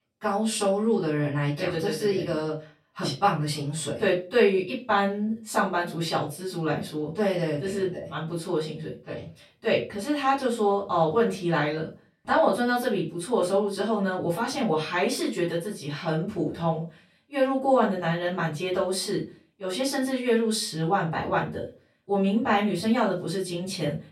高收入的人来讲，这是一个。很棒的薪水，对，对于一般上班族、小资族来说，对对,对,对，这、就是蛮不错的薪水，对对。可是他就说：“哦，问题来了，当我赚到这笔不错的收入之后呢，我发现我还是觉得自己很普通。月入过万的男人满街都是，有些甚至月入十万、百万的。我明白女生要的不是金钱